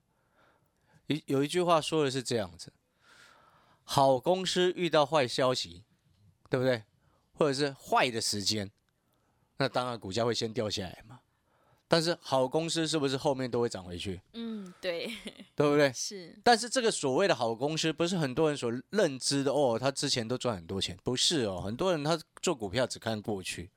，一有一句话说的是这样子：好公司遇到坏消息，对不对？或者是坏的时间，那当然股价会先掉下来嘛。但是好公司是不是后面都会涨回去？嗯，对，对不对？是。但是这个所谓的好公司，不是很多人所认知的哦。他之前都赚很多钱，不是哦。很多人他做股票只看过去